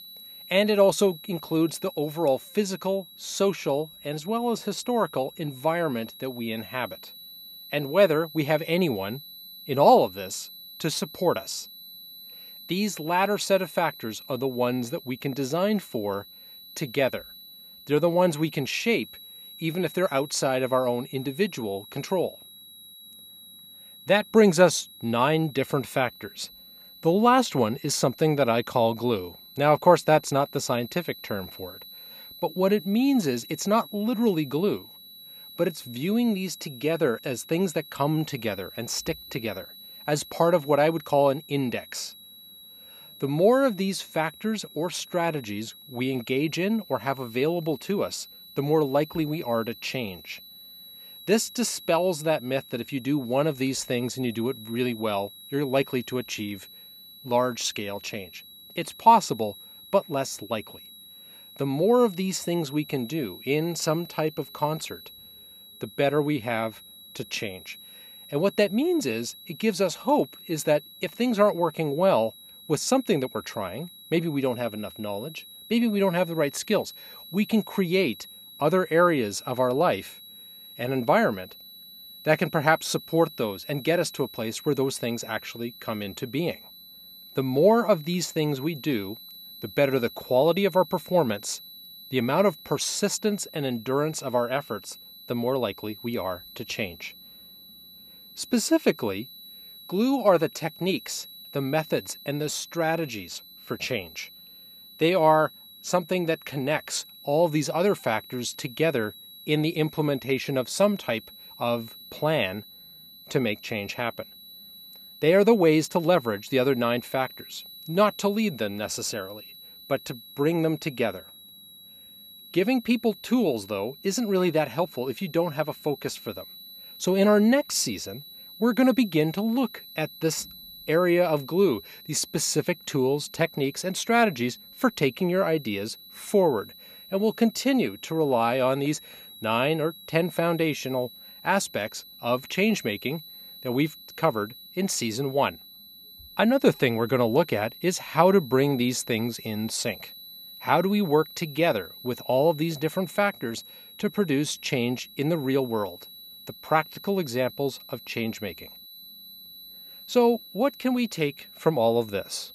And it also includes the overall physical, social, and as well as historical environment that we inhabit, and whether we have anyone in all of this to support us. These latter set of factors are the ones that we can design for together. They're the ones we can shape, even if they're outside of our own individual control that brings us nine different factors the last one is something that i call glue now of course that's not the scientific term for it but what it means is it's not literally glue but it's viewing these together as things that come together and stick together as part of what i would call an index the more of these factors or strategies we engage in or have available to us the more likely we are to change this dispels that myth that if you do one of these things and you do it really well you're likely to achieve large scale change it's possible but less likely the more of these things we can do in some type of concert the better we have to change and what that means is it gives us hope is that if things aren't working well with something that we're trying maybe we don't have enough knowledge maybe we don't have the right skills we can create other areas of our life an environment that can perhaps support those and get us to a place where those things actually come into being the more of these things we do the better the quality of our performance the amount of persistence and endurance of our efforts the more likely we are to change specifically glue are the techniques the methods and the strategies for change they are something that connects all these other factors together in the implementation of some type of plan to make change happen, they are the ways to leverage the other nine factors, not to lead them necessarily, but to bring them together. Giving people tools, though, isn't really that helpful if you don't have a focus for them. So, in our next season, we're going to begin to look at this area of glue, these specific tools, techniques, and strategies for taking your ideas forward. And we'll continue to rely on these. Nine or ten foundational aspects of change making that we've covered in season one. Another thing we're going to look at is how to bring these things in sync. How do we work together with all of these different factors to produce change in the real world? The practical examples of change making. So, what can we take from all of this?